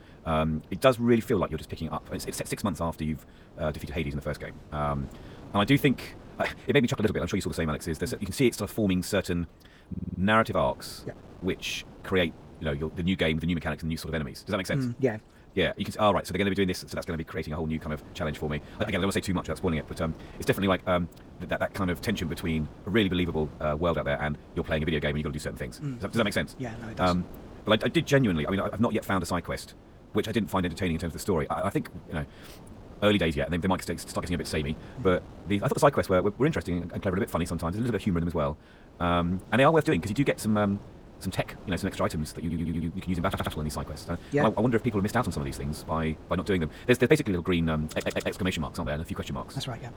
Um, it does really feel like you're just picking it up. And it's it's set six months after you've uh, defeated Hades in the first game, um, and I do think. Uh, it made me chuckle a little bit i'm sure you saw the same alex is there's mm. a, you can see it's sort of forming certain narrative arcs yeah. which create you know your the new game with the new mechanics and new sort of enemies does that make sense mm, yeah yeah you can see all oh, right so they're going to be doing this so that's going to be creating a whole new kind of challenge for me I, yeah. again i don't want to say too much without spoiling it but um, it's definitely like um, that, that that kind of tension between a really believable uh, world out there, and you're playing a video game, and you've got to do certain things. Mm. Does, that, does that make sense? Yeah, no, it does. Um, but I, I did genuinely. I mean, I, I've not yet found a side quest which I didn't find entertaining in terms of the story. I, I think you know, early days yet, and they they might stay, start getting a bit samey. Mm-hmm. But the, I thought the side quests were were, were interesting and, and clever, and a bit funny sometimes. There's a little bit of humour in them as well. Um, and they are worth doing because you do get some um, some tech, you know, some extra items that you, you can use in battle in these side quests. Uh, yeah, and I, I wonder if people have missed out on some of these things by by not doing them. There's there's basically little green um, exclamation marks, aren't there, and a few question marks. That's right.